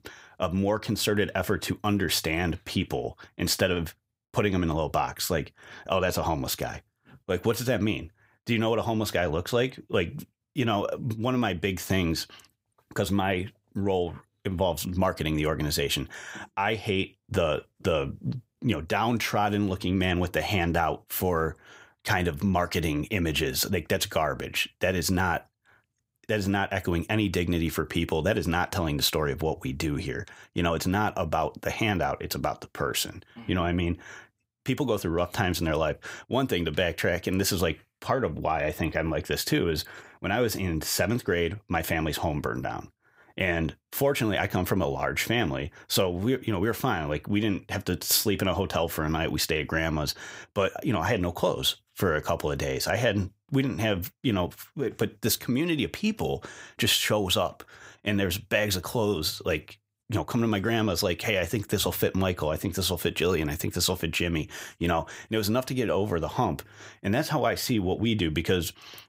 a more concerted effort to understand people instead of putting them in a little box like, oh, that's a homeless guy. Like what does that mean? Do you know what a homeless guy looks like? Like, you know, one of my big things, because my role involves marketing the organization, I hate the the you know, downtrodden looking man with the handout for kind of marketing images like that's garbage that is not that is not echoing any dignity for people that is not telling the story of what we do here you know it's not about the handout it's about the person mm-hmm. you know what i mean people go through rough times in their life one thing to backtrack and this is like part of why i think i'm like this too is when i was in 7th grade my family's home burned down and fortunately i come from a large family so we you know we were fine like we didn't have to sleep in a hotel for a night we stayed at grandma's but you know i had no clothes for a couple of days. I hadn't, we didn't have, you know, but this community of people just shows up and there's bags of clothes, like, you know, come to my grandma's like, Hey, I think this'll fit Michael. I think this'll fit Jillian. I think this'll fit Jimmy, you know, and it was enough to get over the hump. And that's how I see what we do because